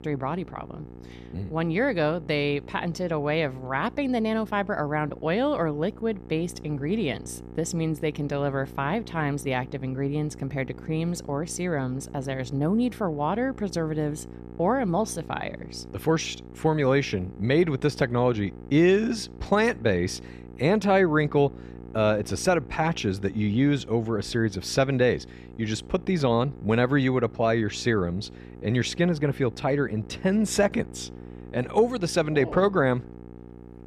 Body problem. Mm. One year ago, they patented a way of wrapping the nanofiber around oil or liquid based ingredients. This means they can deliver five times the active ingredients compared to creams or serums, as there is no need for water, preservatives, or emulsifiers. The first formulation made with this technology is plant based, anti wrinkle. Uh, it's a set of patches that you use over a series of seven days you just put these on whenever you would apply your serums and your skin is going to feel tighter in 10 seconds and over the seven day oh. program